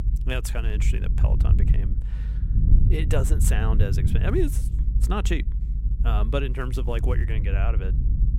that's you know, kind of interesting that Peloton became, it doesn't sound as expensive. I mean, it's, it's not cheap um, but in terms of like what you're gonna get out of it,